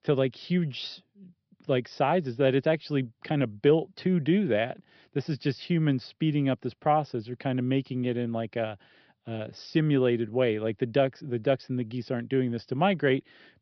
to like huge like sizes that it's actually kind of built to do that. This is just humans speeding up this process or kind of making it in like a, a simulated way. Like the ducks, the ducks and the geese aren't doing this to migrate,